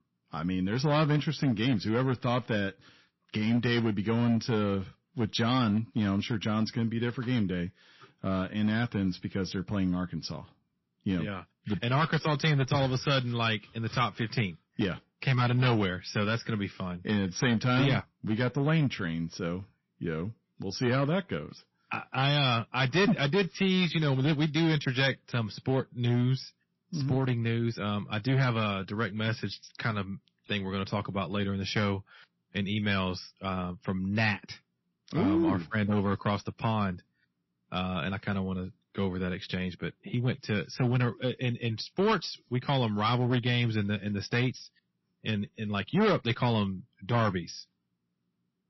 I mean there's a lot of interesting games. Whoever thought that game day would be going to with John? You know, I'm sure John's going to be there for game day uh in Athens because they're playing Arkansas. You know, yeah, yeah, the- an Arkansas team that's all of a sudden like in the top 15. Yeah. Came out of nowhere. So that's gonna be fun. And at the same time, yeah, we got the lane train. So, you we'll see how that goes. I, I uh I did I did tease, you know, we do interject some sport news, sporting mm-hmm. news. Um I do have a direct message kind of thing we're gonna talk about later in the show and emails um uh, from Nat, Ooh. um, our friend over across the pond. Uh and I kinda wanna over that exchange but he went to so when a, in in sports we call them rivalry games in the in the states and in, in like europe they call them derbies